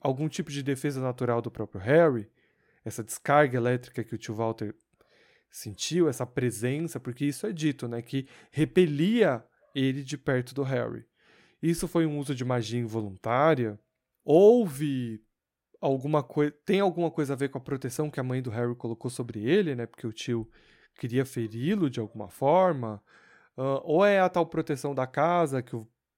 Algum tipo de defesa natural do próprio Harry? Essa descarga elétrica que o tio Walter sentiu? Essa presença? Porque isso é dito, né? Que repelia ele de perto do Harry. Isso foi um uso de magia involuntária? Houve alguma coisa tem alguma coisa a ver com a proteção que a mãe do Harry colocou sobre ele, né? Porque o tio queria feri-lo de alguma forma, uh, ou é a tal proteção da casa que, o...